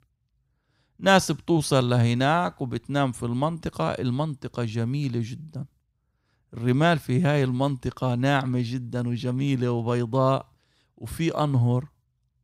ناس بتوصل لهناك وبتنام في المنطقة المنطقة جميلة جداً الرمال في هاي المنطقة ناعمة جدا وجميلة وبيضاء وفي أنهر